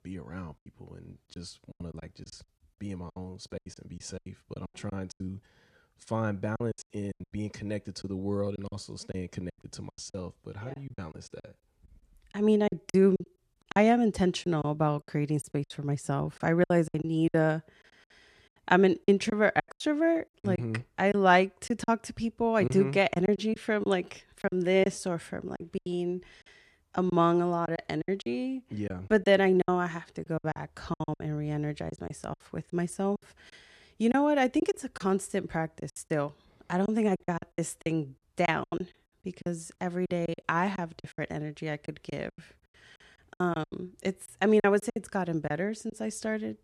be around people and just want to like just be in my own space and be safe, but I'm trying to find balance in being connected to the world and also staying connected to myself. But how yeah. do you balance that? I mean, I do I am intentional about creating space for myself. I realize I need a I'm an introvert extrovert, like mm-hmm. I like to talk to people, I mm-hmm. do get energy from like from this or from like being among a lot of energy, yeah, but then I know I have to go back home and reenergize myself with myself. You know what? I think it's a constant practice still. I don't think I got this thing down because every day I have different energy I could give um it's I mean, I would say it's gotten better since I started